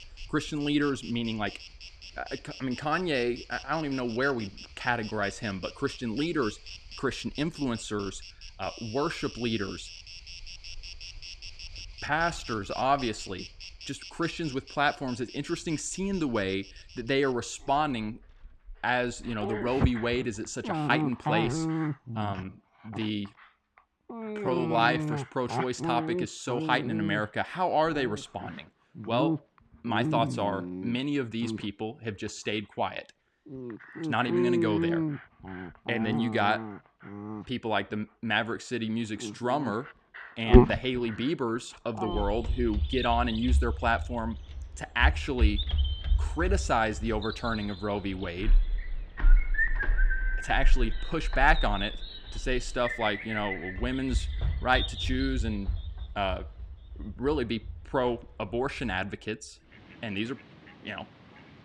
Christian leaders, meaning like, I mean, Kanye, I don't even know where we categorize him, but Christian leaders, Christian influencers, uh, worship leaders, pastors, obviously, just Christians with platforms. It's interesting seeing the way that they are responding as, you know, the Roe v. Wade is at such a heightened place. Um, the Pro life versus pro choice topic is so heightened in America. How are they responding? Well, my thoughts are many of these people have just stayed quiet. It's not even going to go there. And then you got people like the Maverick City Music's drummer and the Haley Biebers of the world who get on and use their platform to actually criticize the overturning of Roe v. Wade, to actually push back on it, to say stuff like, you know, well, women's. Right to choose and uh, really be pro abortion advocates. And these are, you know,